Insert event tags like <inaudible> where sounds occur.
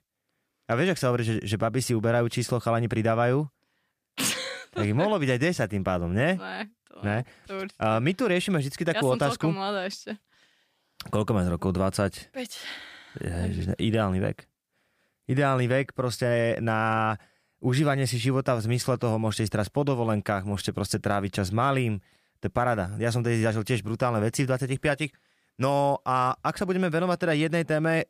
A vieš, ak sa hovorí, že, že babi si uberajú číslo, chalani pridávajú? <laughs> tak ich mohlo byť aj 10 tým pádom, ne? Ne, to, ne. to, je, to je. A My tu riešime vždy takú otázku. Ja som otázku. Mladá ešte. Koľko máš rokov? 25. Ideálny vek. Ideálny vek proste na užívanie si života v zmysle toho, môžete ísť teraz po dovolenkách, môžete proste tráviť čas malým. To je parada. Ja som teda zažil tiež brutálne veci v 25. No a ak sa budeme venovať teda jednej téme,